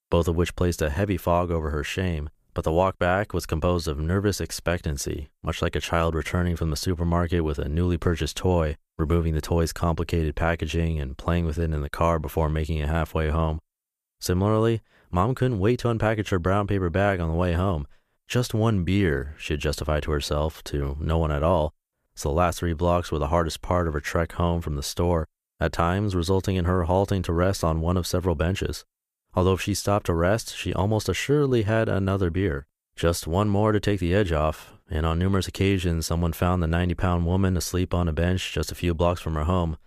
both of which placed a heavy fog over her shame, but the walk back was composed of nervous expectancy, much like a child returning from the supermarket with a newly purchased toy. Removing the toy's complicated packaging and playing with it in the car before making it halfway home. Similarly, Mom couldn't wait to unpackage her brown paper bag on the way home. Just one beer, she had justified to herself, to no one at all. So the last three blocks were the hardest part of her trek home from the store, at times, resulting in her halting to rest on one of several benches. Although if she stopped to rest, she almost assuredly had another beer. Just one more to take the edge off, and on numerous occasions, someone found the 90 pound woman asleep on a bench just a few blocks from her home,